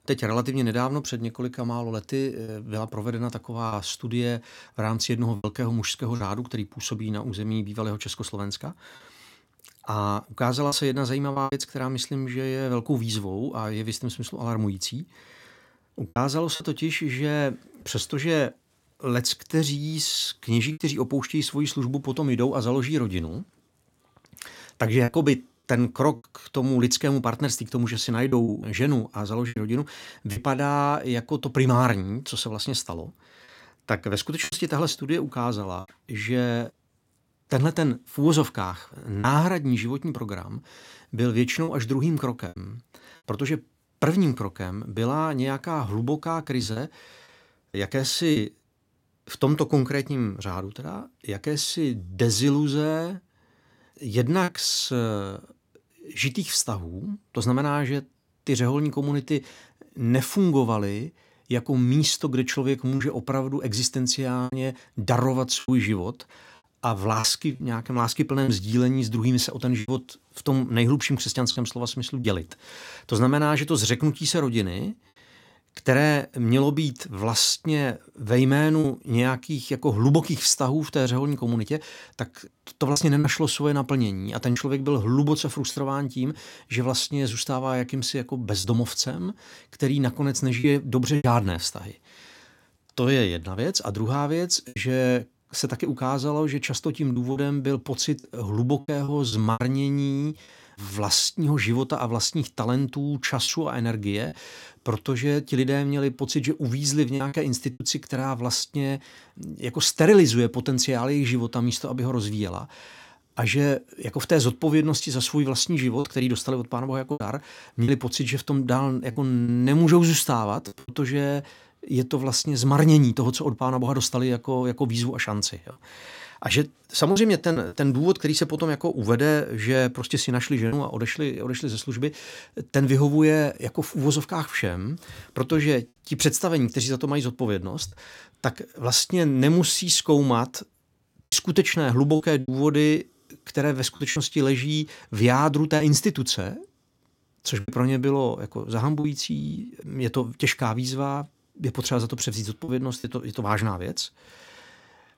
Teď relativně nedávno, před několika málo lety, byla provedena taková studie v rámci jednoho velkého mužského řádu, který působí na území bývalého Československa. A ukázala se jedna zajímavá věc, která myslím, že je velkou výzvou a je v jistém smyslu alarmující. Ukázalo se totiž, že přestože Lec, kteří z kněží, kteří opouštějí svoji službu, potom jdou a založí rodinu. Takže jakoby ten krok k tomu lidskému partnerství, k tomu, že si najdou ženu a založí rodinu, vypadá jako to primární, co se vlastně stalo. Tak ve skutečnosti tahle studie ukázala, že tenhle ten v úvozovkách náhradní životní program byl většinou až druhým krokem. Protože prvním krokem byla nějaká hluboká krize, jaké si v tomto konkrétním řádu teda, jakési deziluze jednak z žitých vztahů, to znamená, že ty řeholní komunity nefungovaly jako místo, kde člověk může opravdu existenciálně darovat svůj život a v, lásky, v nějakém plném sdílení s druhými se o ten život v tom nejhlubším křesťanském slova smyslu dělit. To znamená, že to zřeknutí se rodiny, které mělo být vlastně ve jménu nějakých jako hlubokých vztahů v té řeholní komunitě, tak to vlastně nenašlo svoje naplnění. A ten člověk byl hluboce frustrován tím, že vlastně zůstává jakýmsi jako bezdomovcem, který nakonec nežije dobře žádné vztahy. To je jedna věc. A druhá věc, že se taky ukázalo, že často tím důvodem byl pocit hlubokého zmarnění vlastního života a vlastních talentů, času a energie, protože ti lidé měli pocit, že uvízli v nějaké instituci, která vlastně jako sterilizuje potenciály jejich života místo, aby ho rozvíjela. A že jako v té zodpovědnosti za svůj vlastní život, který dostali od Pána Boha jako dar, měli pocit, že v tom dál jako nemůžou zůstávat, protože je to vlastně zmarnění toho, co od Pána Boha dostali jako, jako výzvu a šanci. Jo. A že samozřejmě ten, ten důvod, který se potom jako uvede, že prostě si našli ženu a odešli, odešli ze služby, ten vyhovuje jako v úvozovkách všem, protože ti představení, kteří za to mají zodpovědnost, tak vlastně nemusí zkoumat ty skutečné hluboké důvody, které ve skutečnosti leží v jádru té instituce, což by pro ně bylo jako zahambující, je to těžká výzva, je potřeba za to převzít zodpovědnost, je to, je to vážná věc.